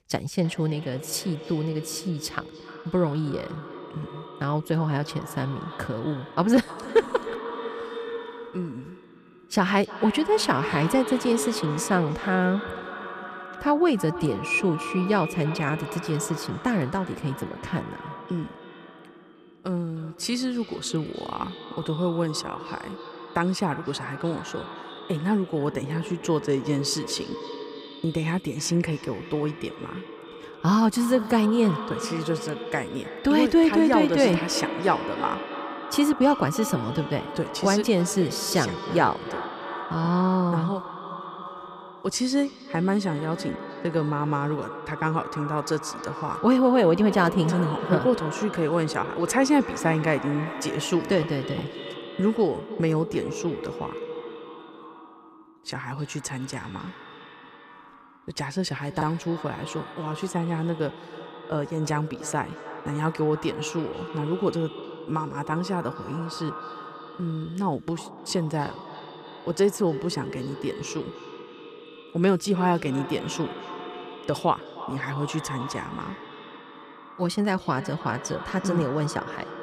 展现出那个气度、那个气场，不容易耶。嗯，然后最后还要前三名，可恶啊！不是，嗯，小孩，我觉得小孩在这件事情上，他他为着点数去要参加的这件事情，大人到底可以怎么看呢、啊？嗯嗯、呃，其实如果是我啊，我都会问小孩，当下如果小孩跟我说。哎、欸，那如果我等一下去做这一件事情，你等一下点心可以给我多一点吗？哦，就是这个概念，对，其实就是这个概念，对对对对对,對，他,是他想要的嘛，其实不要管是什么，对不对？对，其實关键是想要的,想要的哦、嗯。然后我其实还蛮想邀请这个妈妈，如果她刚好有听到这集的话，我也会会，我一定会叫她听，真的哦。回过头去可以问小孩，我猜现在比赛应该已经结束了，对对对，如果没有点数的话。小孩会去参加吗？就假设小孩当初回来说：“我要去参加那个呃演讲比赛，那你要给我点数哦。”那如果这个妈妈当下的回应是：“嗯，那我不现在我这次我不想给你点数，我没有计划要给你点数的话，你还会去参加吗？”我现在划着划着，他真的有问小孩